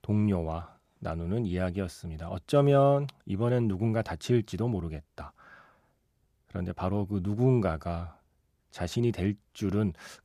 동료와 나누는 이야기였습니다. 어쩌면 이번엔 누군가 다칠지도 모르겠다. 그런데 바로 그 누군가가 자신이 될 줄은